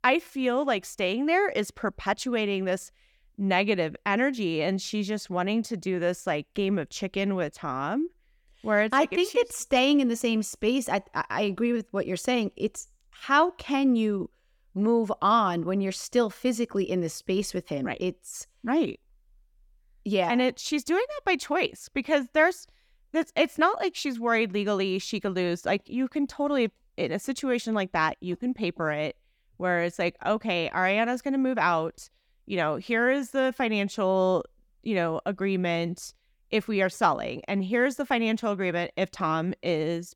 I feel like staying there is perpetuating this. Negative energy, and she's just wanting to do this like game of chicken with Tom. Where it's, like I think it's staying in the same space. I I agree with what you're saying. It's how can you move on when you're still physically in the space with him, right? It's right, yeah. And it's she's doing that by choice because there's this. It's not like she's worried legally; she could lose. Like you can totally, in a situation like that, you can paper it. Where it's like, okay, Ariana's going to move out you know here is the financial you know agreement if we are selling and here's the financial agreement if tom is